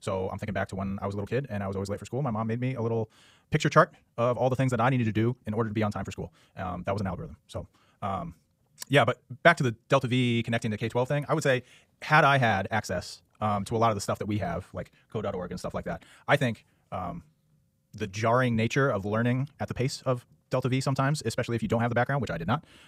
so I'm thinking back to when I was a little kid and I was always late for school. My mom made me a little picture chart of all the things that I needed to do in order to be on time for school. Um, that was an algorithm. So um, yeah, but back to the Delta V connecting to K 12 thing, I would say, had I had access um, to a lot of the stuff that we have, like code.org and stuff like that, I think um, the jarring nature of learning at the pace of Delta V sometimes, especially if you don't have the background, which I did not,